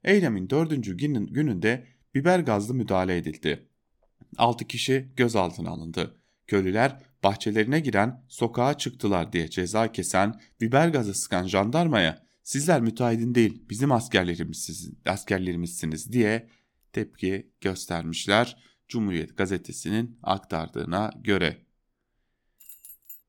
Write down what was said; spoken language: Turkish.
eylemin 4. Günün gününde biber gazlı müdahale edildi. 6 kişi gözaltına alındı. Köylüler bahçelerine giren, sokağa çıktılar diye ceza kesen, biber gazı sıkan jandarmaya sizler müteahhitin değil, bizim askerlerimiz siz, askerlerimizsiniz diye tepki göstermişler Cumhuriyet Gazetesi'nin aktardığına göre.